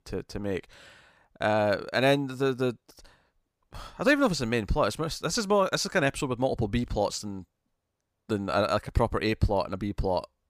to to make. Uh, and then the, the, the I don't even know if it's a main plot. It's this is more. This is kind of an episode with multiple B plots than than a, like a proper A plot and a B plot.